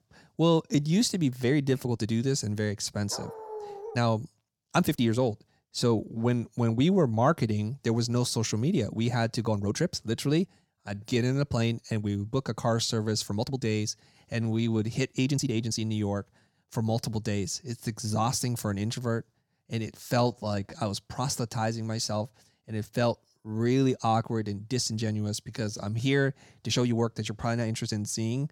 Well, it used to be very difficult to do this and very expensive. Now, I'm 50 years old. So when when we were marketing there was no social media. We had to go on road trips literally. I'd get in a plane and we would book a car service for multiple days and we would hit agency to agency in New York. For multiple days. It's exhausting for an introvert. And it felt like I was proselytizing myself and it felt really awkward and disingenuous because I'm here to show you work that you're probably not interested in seeing.